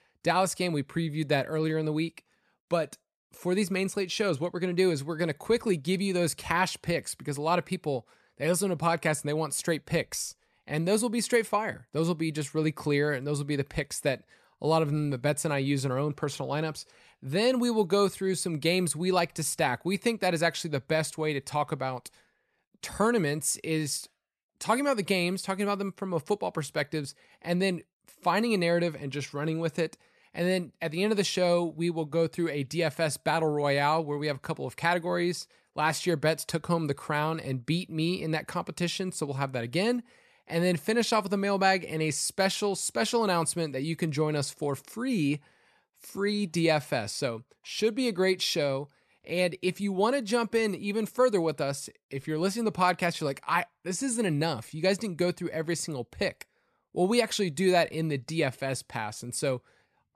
Dallas game. We previewed that earlier in the week. But for these main slate shows, what we're going to do is we're going to quickly give you those cash picks because a lot of people, they listen to podcasts and they want straight picks. And those will be straight fire. Those will be just really clear, and those will be the picks that a lot of them, the bets and I use in our own personal lineups. Then we will go through some games we like to stack. We think that is actually the best way to talk about tournaments: is talking about the games, talking about them from a football perspective, and then finding a narrative and just running with it. And then at the end of the show, we will go through a DFS battle royale where we have a couple of categories. Last year, bets took home the crown and beat me in that competition, so we'll have that again. And then finish off with a mailbag and a special special announcement that you can join us for free, free DFS. So should be a great show. And if you want to jump in even further with us, if you're listening to the podcast, you're like, I this isn't enough. You guys didn't go through every single pick. Well, we actually do that in the DFS pass. And so uh,